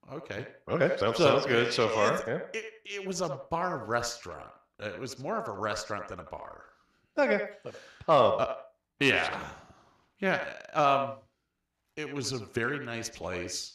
oh okay okay sounds so, sounds good so far yeah. it, it was a bar restaurant it was more of a restaurant than a bar okay a pub uh, yeah yeah um it was a very nice place